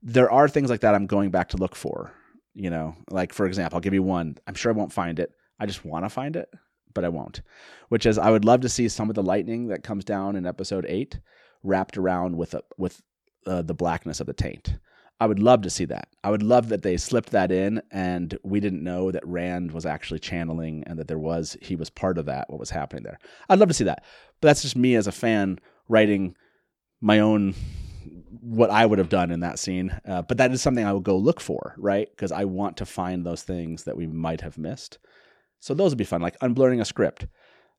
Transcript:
There are things like that I'm going back to look for, you know. Like for example, I'll give you one. I'm sure I won't find it. I just want to find it, but I won't. Which is, I would love to see some of the lightning that comes down in episode eight wrapped around with a, with uh, the blackness of the taint. I would love to see that. I would love that they slipped that in and we didn't know that Rand was actually channeling and that there was he was part of that. What was happening there? I'd love to see that. But that's just me as a fan writing. My own, what I would have done in that scene. Uh, but that is something I would go look for, right? Because I want to find those things that we might have missed. So those would be fun. Like unblurring a script.